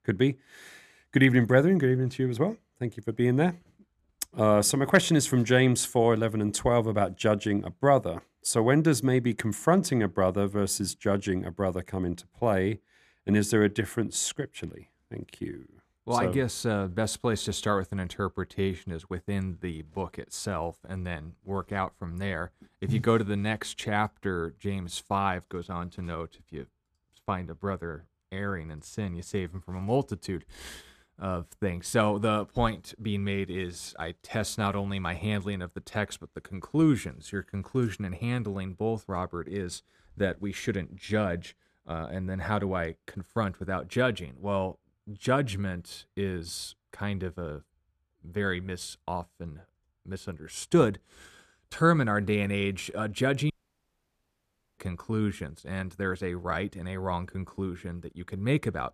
Could be. Good evening, brethren. Good evening to you as well. Thank you for being there. Uh, so, my question is from James 4 11 and 12 about judging a brother. So, when does maybe confronting a brother versus judging a brother come into play? And is there a difference scripturally? Thank you. Well, so. I guess the uh, best place to start with an interpretation is within the book itself and then work out from there. If you go to the next chapter, James 5 goes on to note if you find a brother, erring and sin you save him from a multitude of things so the point being made is I test not only my handling of the text but the conclusions your conclusion and handling both Robert is that we shouldn't judge uh, and then how do I confront without judging well judgment is kind of a very miss often misunderstood Term in our day and age, uh, judging conclusions. And there's a right and a wrong conclusion that you can make about